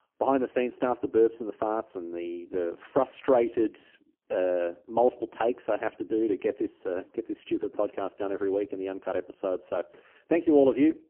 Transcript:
behind the scenes stuff, the burps and the farts, and the the frustrated uh, multiple takes I have to do to get this uh, get this stupid podcast done every week in the uncut episodes. So, thank you to all of you,